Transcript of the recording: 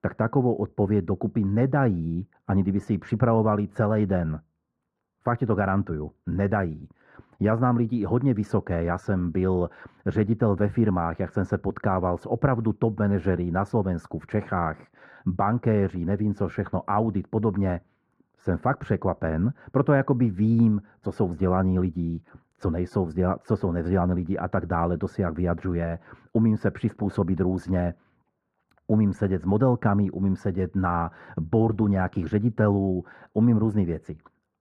tak takovou odpověď dokupy nedají, ani kdyby si ji připravovali celý den. Fakt to garantuju, nedají. Já znám lidi i hodně vysoké, já jsem byl ředitel ve firmách, já jsem se potkával s opravdu top manažery na Slovensku, v Čechách, bankéři, nevím co, všechno, audit, podobně, jsem fakt překvapen, proto jakoby vím, co jsou vzdělaní lidí, co, nejsou vzděla... co jsou nevzdělané lidi a tak dále, to si jak vyjadřuje, umím se přizpůsobit různě, umím sedět s modelkami, umím sedět na bordu nějakých ředitelů, umím různé věci.